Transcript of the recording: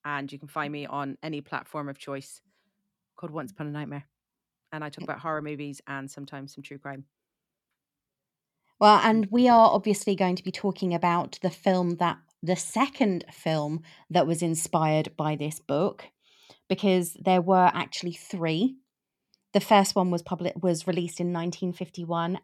And you can find me on any platform of choice called Once Upon a Nightmare. And I talk about horror movies and sometimes some true crime. Well, and we are obviously going to be talking about the film that, the second film that was inspired by this book, because there were actually three. The first one was public, was released in 1951